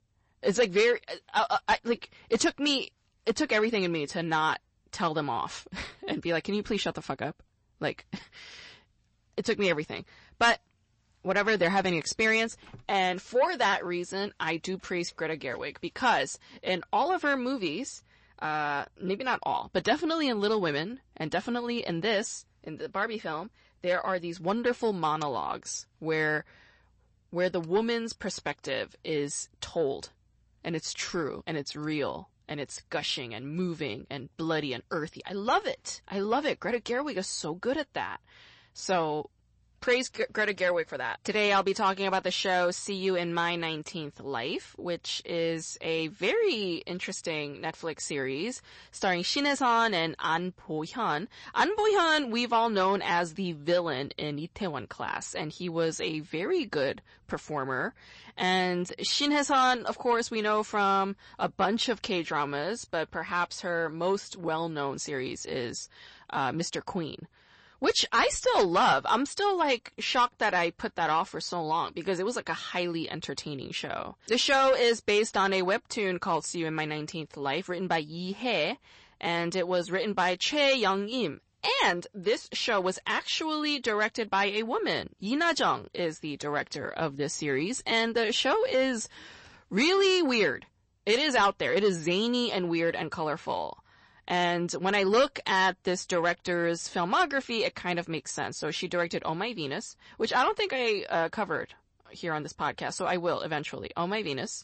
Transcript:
It's like very, I, I, I, like, it took me, it took everything in me to not tell them off and be like, can you please shut the fuck up? Like, it took me everything. But whatever, they're having experience. And for that reason, I do praise Greta Gerwig because in all of her movies, uh maybe not all but definitely in little women and definitely in this in the barbie film there are these wonderful monologues where where the woman's perspective is told and it's true and it's real and it's gushing and moving and bloody and earthy i love it i love it greta gerwig is so good at that so Praise Greta Gerwig for that. Today I'll be talking about the show "See You in My Nineteenth Life," which is a very interesting Netflix series starring Shin Hye Sun and An Bo Hyun. An Bo we've all known as the villain in Itaewon Class, and he was a very good performer. And Shin Hye Sun, of course, we know from a bunch of K dramas, but perhaps her most well-known series is uh, "Mr. Queen." Which I still love. I'm still like shocked that I put that off for so long because it was like a highly entertaining show. The show is based on a webtoon called "See You in My Nineteenth Life," written by Yi He, and it was written by Che Young Im. And this show was actually directed by a woman, Yi Na Jung, is the director of this series. And the show is really weird. It is out there. It is zany and weird and colorful and when i look at this director's filmography it kind of makes sense so she directed oh my venus which i don't think i uh, covered here on this podcast so i will eventually oh my venus